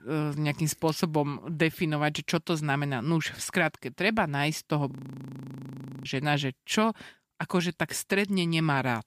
nejakým spôsobom definovať, že čo to znamená, no už v skratke, treba nájsť toho, žena, že čo akože tak stredne nemá